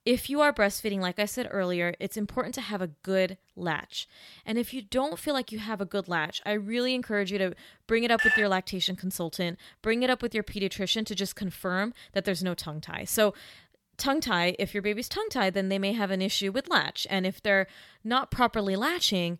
if you are breastfeeding, like I said earlier, it's important to have a good latch. And if you don't feel like you have a good latch, I really encourage you to bring it up with your lactation consultant, bring it up with your pediatrician to just confirm that there's no tongue tie. So tongue tie, if your baby's tongue tied, then they may have an issue with latch. and if they're not properly latching,